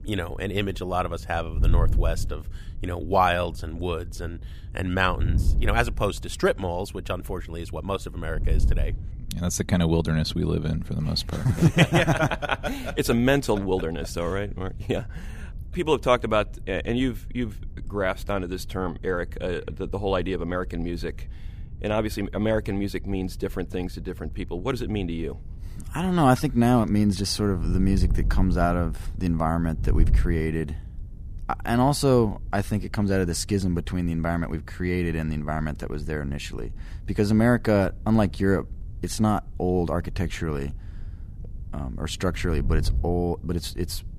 you know, an image a lot of us have of the Northwest of, you know, wilds and woods and, and, mountains, you know, as opposed to strip malls, which unfortunately is what most of America is today. Yeah. That's the kind of wilderness we live in for the most part. it's a mental wilderness though, right? We're, yeah. People have talked about, and you've, you've grasped onto this term, Eric, uh, the, the whole idea of American music and obviously American music means different things to different people. What does it mean to you? I don't know. I think now it means just sort of the music that comes out of the environment that we've created. And also, I think it comes out of the schism between the environment we've created and the environment that was there initially. Because America, unlike Europe, it's not old architecturally um, or structurally, but, it's old, but it's, it's,